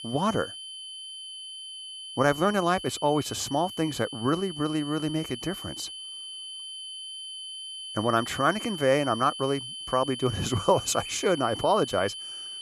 water. What I've learned in life is always the small things that really, really, really make a difference. And what I'm trying to convey, and I'm not really probably doing as well as I should, and I apologize,